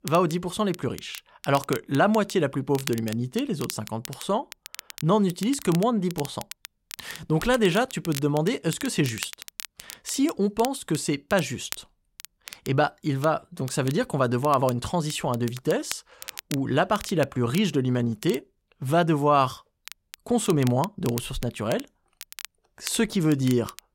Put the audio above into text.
va aux 10% les plus riches. Alors que la moitié la plus pauvre de l'humanité, les autres 50%, n'en utilise que moins de 10%. Donc là, déjà, tu peux te demander, est-ce que c'est juste? Si on pense que c'est pas juste, eh ben, il va, donc ça veut dire qu'on va devoir avoir une transition à deux vitesses où la partie la plus riche de l'humanité va devoir consommer moins de ressources naturelles. Ce qui veut dire